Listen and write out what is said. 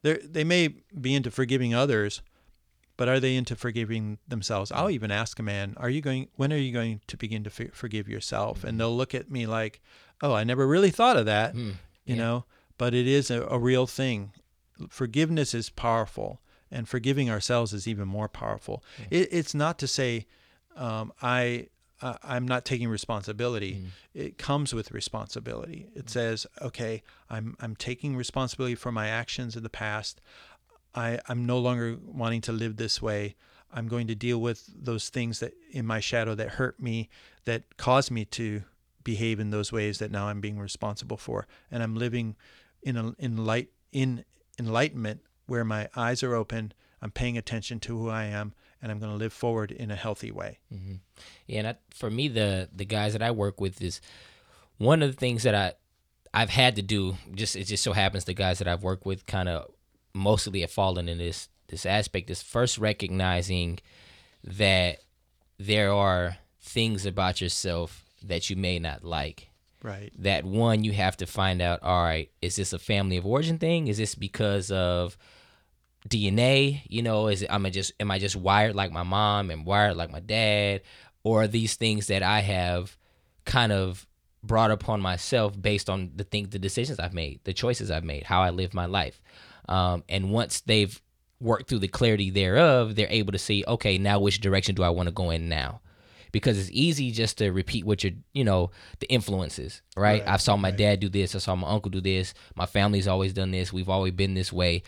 they may be into forgiving others, but are they into forgiving themselves? Mm-hmm. I'll even ask a man, "Are you going? When are you going to begin to forgive yourself?" Mm-hmm. And they'll look at me like, "Oh, I never really thought of that." Mm-hmm. You yeah. know, but it is a, a real thing. Forgiveness is powerful, and forgiving ourselves is even more powerful. Mm-hmm. It, it's not to say um, I. Uh, I'm not taking responsibility. Mm. It comes with responsibility. It mm. says, "Okay, I'm I'm taking responsibility for my actions in the past. I I'm no longer wanting to live this way. I'm going to deal with those things that in my shadow that hurt me, that caused me to behave in those ways that now I'm being responsible for. And I'm living in a in light in enlightenment where my eyes are open. I'm paying attention to who I am." And I'm going to live forward in a healthy way. Mm-hmm. Yeah, and I, for me, the the guys that I work with is one of the things that I I've had to do. Just it just so happens the guys that I've worked with kind of mostly have fallen in this this aspect is first recognizing that there are things about yourself that you may not like. Right. That one you have to find out. All right. Is this a family of origin thing? Is this because of DNA, you know, is it I'm a just am I just wired like my mom and wired like my dad or are these things that I have kind of brought upon myself based on the thing, the decisions I've made, the choices I've made, how I live my life. Um, and once they've worked through the clarity thereof, they're able to see, OK, now, which direction do I want to go in now? because it's easy just to repeat what you you know the influences right, right. i saw my right. dad do this i saw my uncle do this my family's always done this we've always been this way